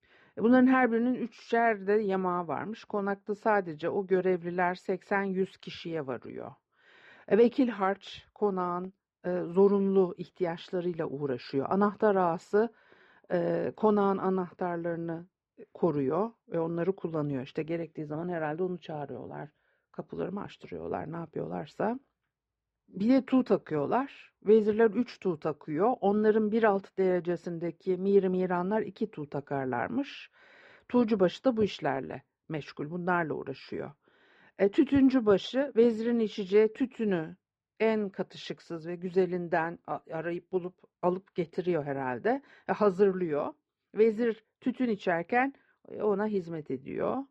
Bunların her birinin üçer de yamağı varmış. Konakta sadece o görevliler 80-100 kişiye varıyor. Vekil harç konağın zorunlu ihtiyaçlarıyla uğraşıyor. Anahtar ağası konağın anahtarlarını koruyor ve onları kullanıyor. İşte gerektiği zaman herhalde onu çağırıyorlar kapılarımı açtırıyorlar ne yapıyorlarsa. Bir de tuğ takıyorlar. Vezirler üç tu takıyor. Onların bir altı derecesindeki mirim iranlar iki tuğ takarlarmış. Tuğcu başı da bu işlerle meşgul bunlarla uğraşıyor. E, tütüncü başı vezirin içeceği tütünü en katışıksız ve güzelinden arayıp bulup alıp getiriyor herhalde. E, hazırlıyor. Vezir tütün içerken ona hizmet ediyor